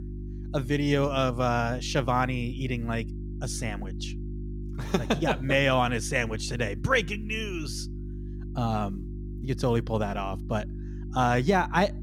a video of uh Shivani eating like a sandwich. Like he got mayo on his sandwich today. Breaking news. Um you could totally pull that off. But uh yeah, I